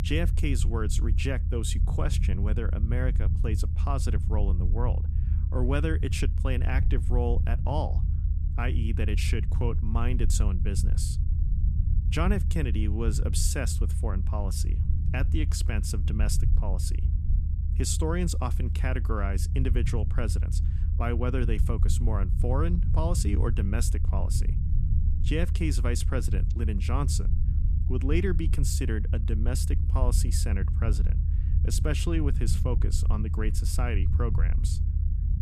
JFK's words reject those who question whether America plays a positive role in the world or whether it should play an active role at all, i.e., that it should, quote, mind its own business. John F. Kennedy was obsessed with foreign policy at the expense of domestic policy. Historians often categorize individual presidents by whether they focus more on foreign policy or domestic policy. JFK's vice president, Lyndon Johnson, would later be considered a domestic policy centered president, especially with his focus on the Great Society programs.